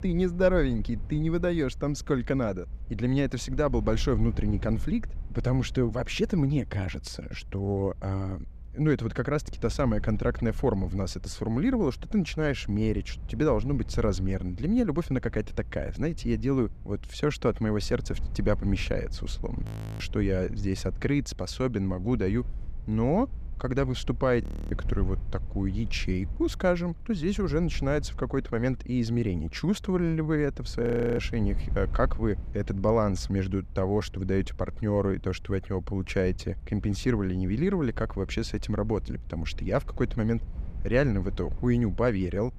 нездоровенький, ты не выдаешь там сколько надо. И для меня это всегда был большой внутренний конфликт, потому что вообще-то мне кажется, что а ну, это вот как раз-таки та самая контрактная форма в нас это сформулировала, что ты начинаешь мерить, что тебе должно быть соразмерно. Для меня любовь, она какая-то такая. Знаете, я делаю вот все, что от моего сердца в тебя помещается, условно. что я здесь открыт, способен, могу, даю. Но когда вы вступаете некоторую вот такую ячейку, скажем, то здесь уже начинается в какой-то момент и измерение. Чувствовали ли вы это в своих отношениях? Как вы этот баланс между того, что вы даете партнеру и то, что вы от него получаете, компенсировали, нивелировали? Как вы вообще с этим работали? Потому что я в какой-то момент реально в эту хуйню поверил